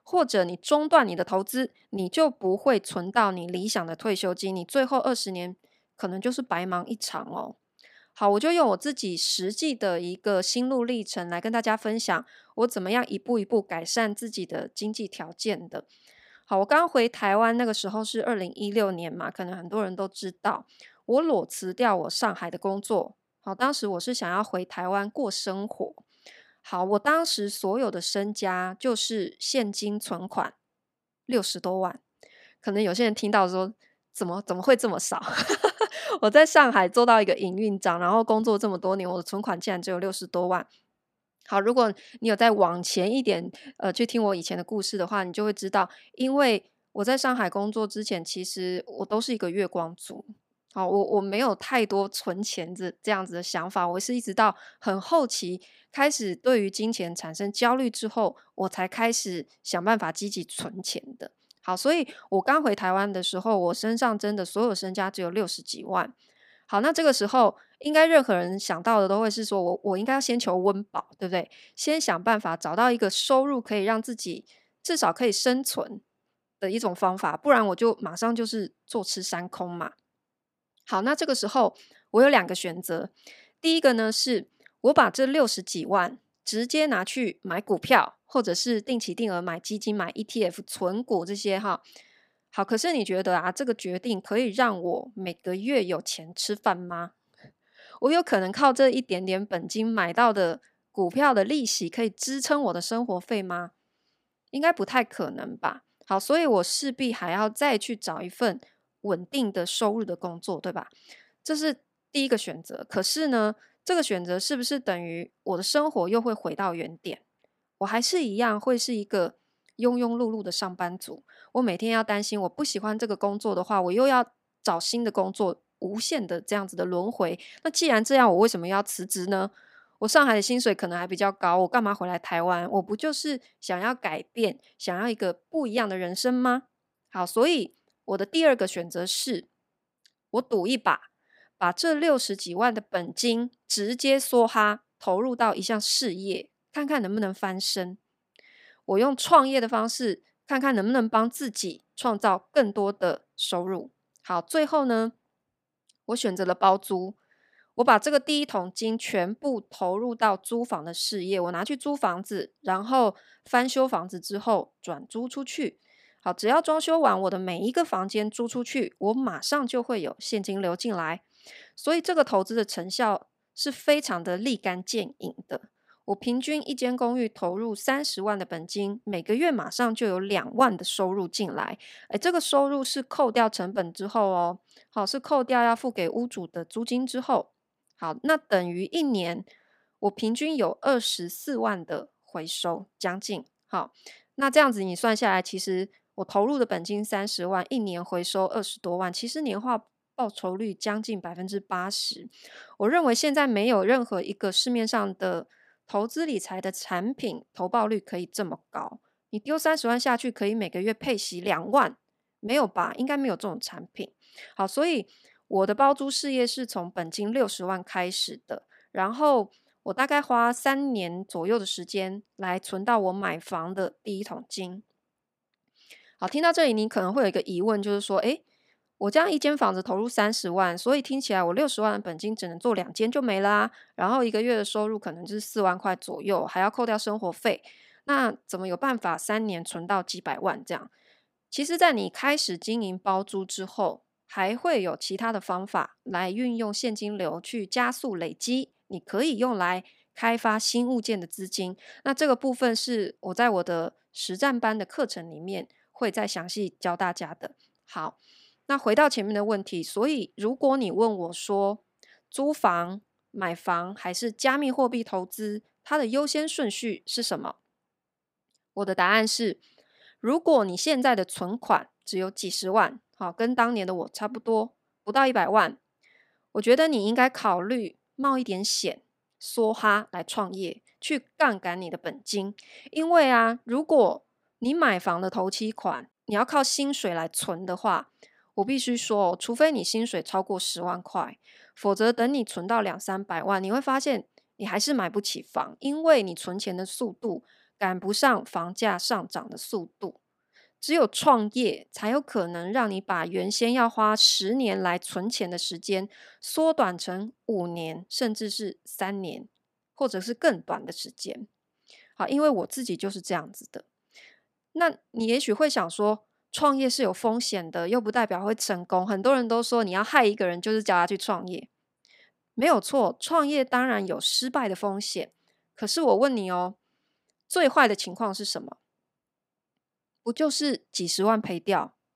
或者你中断你的投资，你就不会存到你理想的退休金，你最后二十年可能就是白忙一场哦。好，我就用我自己实际的一个心路历程来跟大家分享，我怎么样一步一步改善自己的经济条件的。好，我刚回台湾那个时候是二零一六年嘛，可能很多人都知道，我裸辞掉我上海的工作。好，当时我是想要回台湾过生活。好，我当时所有的身家就是现金存款六十多万，可能有些人听到说，怎么怎么会这么少？我在上海做到一个营运长，然后工作这么多年，我的存款竟然只有六十多万。好，如果你有再往前一点，呃，去听我以前的故事的话，你就会知道，因为我在上海工作之前，其实我都是一个月光族。好，我我没有太多存钱的这样子的想法，我是一直到很后期开始对于金钱产生焦虑之后，我才开始想办法积极存钱的。好，所以我刚回台湾的时候，我身上真的所有身家只有六十几万。好，那这个时候应该任何人想到的都会是说我，我我应该要先求温饱，对不对？先想办法找到一个收入，可以让自己至少可以生存的一种方法，不然我就马上就是坐吃山空嘛。好，那这个时候我有两个选择，第一个呢是我把这六十几万。直接拿去买股票，或者是定期定额买基金、买 ETF、存股这些哈。好，可是你觉得啊，这个决定可以让我每个月有钱吃饭吗？我有可能靠这一点点本金买到的股票的利息，可以支撑我的生活费吗？应该不太可能吧。好，所以我势必还要再去找一份稳定的收入的工作，对吧？这是第一个选择。可是呢？这个选择是不是等于我的生活又会回到原点？我还是一样会是一个庸庸碌碌的上班族。我每天要担心，我不喜欢这个工作的话，我又要找新的工作，无限的这样子的轮回。那既然这样，我为什么要辞职呢？我上海的薪水可能还比较高，我干嘛回来台湾？我不就是想要改变，想要一个不一样的人生吗？好，所以我的第二个选择是，我赌一把，把这六十几万的本金。直接梭哈投入到一项事业，看看能不能翻身。我用创业的方式，看看能不能帮自己创造更多的收入。好，最后呢，我选择了包租。我把这个第一桶金全部投入到租房的事业，我拿去租房子，然后翻修房子之后转租出去。好，只要装修完我的每一个房间租出去，我马上就会有现金流进来。所以这个投资的成效。是非常的立竿见影的。我平均一间公寓投入三十万的本金，每个月马上就有两万的收入进来。哎，这个收入是扣掉成本之后哦，好是扣掉要付给屋主的租金之后，好那等于一年我平均有二十四万的回收将近。好，那这样子你算下来，其实我投入的本金三十万，一年回收二十多万，其实年化。报酬率将近百分之八十，我认为现在没有任何一个市面上的投资理财的产品投报率可以这么高。你丢三十万下去，可以每个月配息两万，没有吧？应该没有这种产品。好，所以我的包租事业是从本金六十万开始的，然后我大概花三年左右的时间来存到我买房的第一桶金。好，听到这里，你可能会有一个疑问，就是说，哎。我这样一间房子投入三十万，所以听起来我六十万的本金只能做两间就没啦、啊。然后一个月的收入可能就是四万块左右，还要扣掉生活费。那怎么有办法三年存到几百万？这样，其实，在你开始经营包租之后，还会有其他的方法来运用现金流去加速累积。你可以用来开发新物件的资金。那这个部分是我在我的实战班的课程里面会再详细教大家的。好。那回到前面的问题，所以如果你问我说，租房、买房还是加密货币投资，它的优先顺序是什么？我的答案是，如果你现在的存款只有几十万，好、啊，跟当年的我差不多，不到一百万，我觉得你应该考虑冒一点险，梭哈来创业，去杠杆你的本金，因为啊，如果你买房的头期款你要靠薪水来存的话。我必须说哦，除非你薪水超过十万块，否则等你存到两三百万，你会发现你还是买不起房，因为你存钱的速度赶不上房价上涨的速度。只有创业才有可能让你把原先要花十年来存钱的时间缩短成五年，甚至是三年，或者是更短的时间。好，因为我自己就是这样子的。那你也许会想说。创业是有风险的，又不代表会成功。很多人都说你要害一个人，就是叫他去创业，没有错。创业当然有失败的风险，可是我问你哦，最坏的情况是什么？不就是几十万赔掉